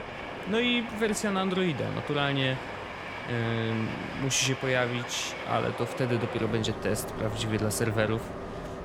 no i wersja na Androida, naturalnie yy, musi się pojawić ale to wtedy dopiero będzie test prawdziwy dla serwerów